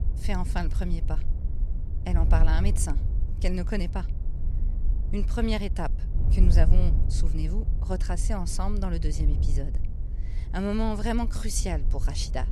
fait enfin le premier pas. Elle en parle à un médecin qu'elle ne connaît pas. Une première étape que nous avons, souvenez vous, retracée ensemble dans le deuxième épisode. Un moment vraiment crucial pour Rachida